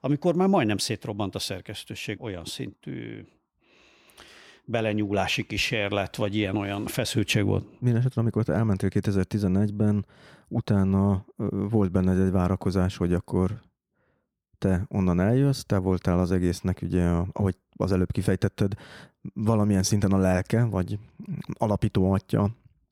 amikor már majdnem szétrobbant a szerkesztőség olyan szintű belenyúlási kísérlet, vagy ilyen olyan feszültség volt. Milyen esetben, amikor te elmentél 2011-ben, utána volt benne egy várakozás, hogy akkor te onnan eljössz, te voltál az egésznek, ugye, ahogy az előbb kifejtetted, valamilyen szinten a lelke, vagy alapító atya,